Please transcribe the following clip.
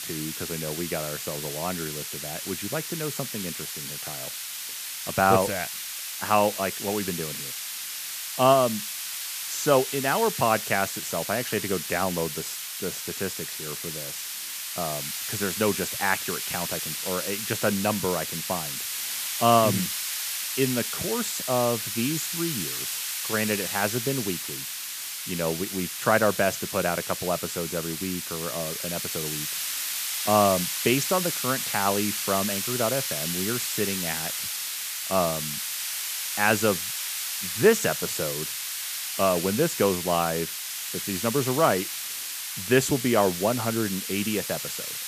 too because i know we got ourselves a laundry list of that would you like to know something interesting here kyle about What's that? how like what we've been doing here um, so in our podcast itself i actually had to go download the, the statistics here for this because um, there's no just accurate count i can or a, just a number i can find Um mm-hmm. in the course of these three years granted it hasn't been weekly you know we, we've tried our best to put out a couple episodes every week or uh, an episode a week um, based on the current tally from anchor.fm we're sitting at um as of this episode uh when this goes live if these numbers are right this will be our 180th episode